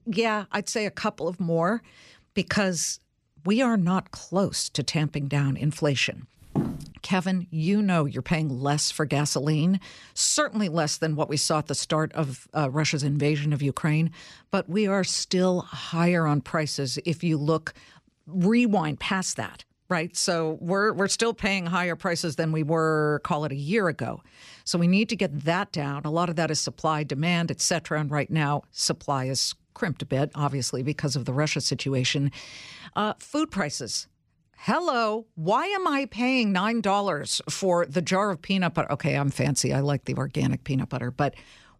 uh, yeah i'd say a couple of more because we are not close to tamping down inflation kevin you know you're paying less for gasoline certainly less than what we saw at the start of uh, russia's invasion of ukraine but we are still higher on prices if you look rewind past that right so we're we're still paying higher prices than we were call it a year ago so we need to get that down a lot of that is supply demand etc and right now supply is crimped a bit obviously because of the russia situation uh food prices Hello, why am I paying $9 for the jar of peanut butter? Okay, I'm fancy. I like the organic peanut butter, but